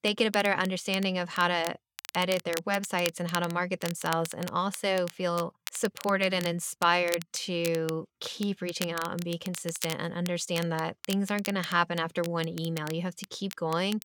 they get a better understanding of how to edit their websites and how to market themselves and also feel supported and inspired to keep reaching out and be consistent and understand that things aren't going to happen after one email you have to keep going